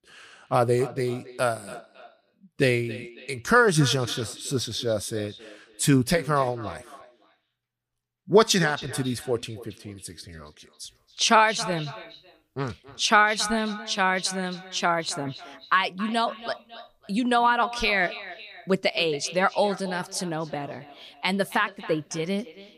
uh, they they uh, they encouraged this young sister, shall I said, to take her own life. What should happen to these fourteen, fifteen, and sixteen year old kids? Charge them. Mm. Charge them, charge them, charge them. I you know like, you know I don't care. With the age, they're old enough to know better. And the fact that they did it,